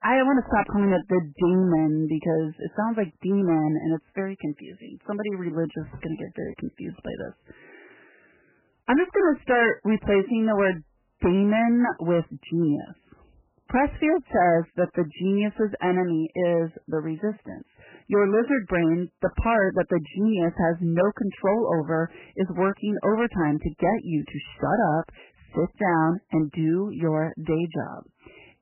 I want to stop calling it the demon because it sounds like demon and it's very confusing. Somebody religious is going to get very confused by this. I'm just going to start replacing the word demon with genius. Pressfield says that the genius's enemy is the resistance. Your lizard brain, the part that the genius has no control over, is working overtime to get you to shut up, sit down, and do your day job.